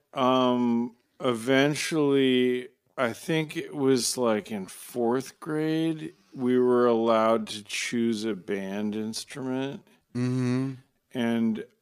um eventually, I think it was like in fourth grade, we were allowed to choose a band instrument. Mm-hmm. And